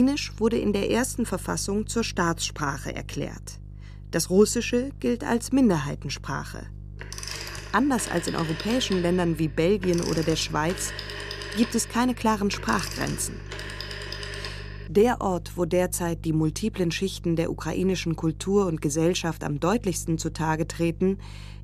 wurde in der ersten Verfassung zur Staatssprache erklärt, das Russische gilt als Minderheitensprache. Anders als in europäischen Ländern wie Belgien oder der Schweiz gibt es keine klaren Sprachgrenzen. Der Ort, wo derzeit die multiplen Schichten der ukrainischen Kultur und Gesellschaft am deutlichsten zutage treten,